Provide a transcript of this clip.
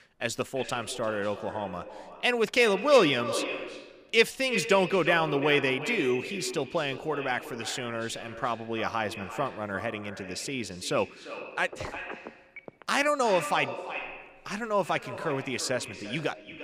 as the full-time starter at oklahoma and with caleb williams. If things don't go down the way they do, he's still playing quarterback for the Sooners and probably a Heisman front runner heading into the season. So, i I don't know if i I don't know if I concur with the assessment that you got